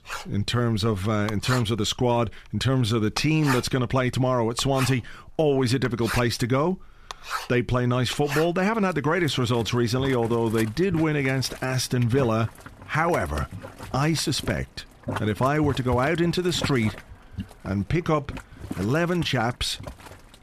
in terms of, uh, in terms of the squad, in terms of the team that's going to play tomorrow at Swansea. Always a difficult place to go. They play nice football. They haven't had the greatest results recently, although they did win against Aston Villa. However, I suspect. That if I were to go out into the street and pick up eleven chaps